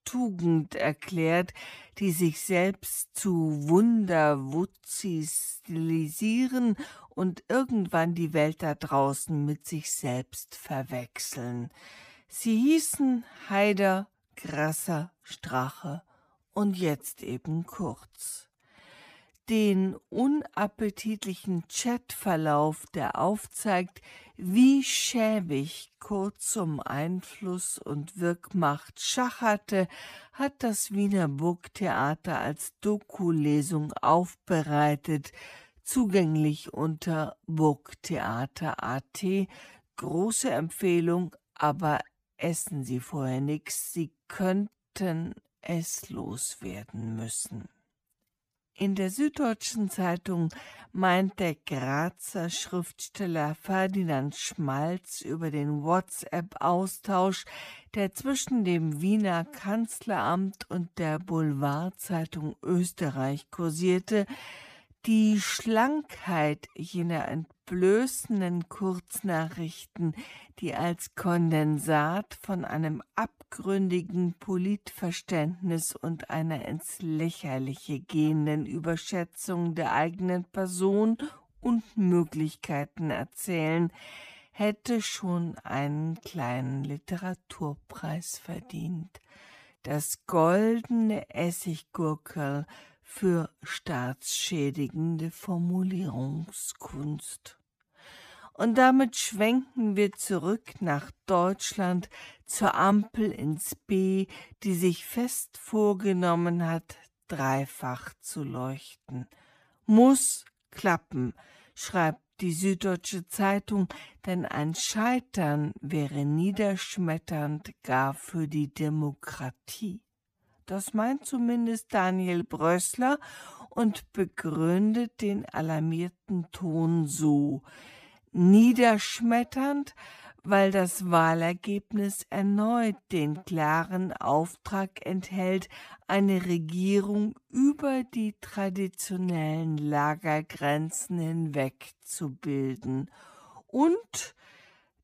Tugend erklärt, die sich selbst zu Wunderwutzi stilisieren und irgendwann die Welt da draußen mit sich selbst verwechseln. Sie hießen Heider, Grasser, Strache und jetzt eben Kurz. Den unappetitlichen Chatverlauf, der aufzeigt, wie schäbig Kurzum Einfluss und Wirkmacht Schach hatte, hat das Wiener Burgtheater als Doku-Lesung aufbereitet, zugänglich unter burgtheater.at. Große Empfehlung, aber essen Sie vorher nichts, Sie könnten es loswerden müssen. In der Süddeutschen Zeitung meint der Grazer Schriftsteller Ferdinand Schmalz über den WhatsApp-Austausch, der zwischen dem Wiener Kanzleramt und der Boulevardzeitung Österreich kursierte, die Schlankheit jener entblößenden Kurznachrichten, die als Kondensat von einem abgründigen Politverständnis und einer ins lächerliche gehenden Überschätzung der eigenen Person und Möglichkeiten erzählen, hätte schon einen kleinen Literaturpreis verdient. Das goldene Essiggurkel für staatsschädigende Formulierungskunst. Und damit schwenken wir zurück nach Deutschland zur Ampel ins B, die sich fest vorgenommen hat, dreifach zu leuchten. Muss klappen, schreibt die Süddeutsche Zeitung, denn ein Scheitern wäre niederschmetternd gar für die Demokratie. Das meint zumindest Daniel Brössler und begründet den alarmierten Ton so. Niederschmetternd, weil das Wahlergebnis erneut den klaren Auftrag enthält, eine Regierung über die traditionellen Lagergrenzen hinwegzubilden. Und.